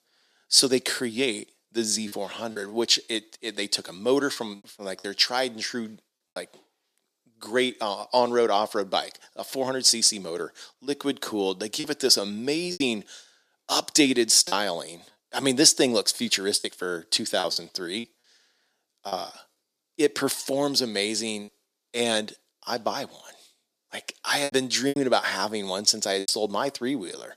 So they create the Z400, which it, it, they took a motor from, from like their tried and true, like great uh, on road, off road bike, a 400cc motor, liquid cooled. They give it this amazing updated styling. I mean, this thing looks futuristic for 2003. Uh, it performs amazing. And I buy one. Like, I have been dreaming about having one since I had sold my three wheeler.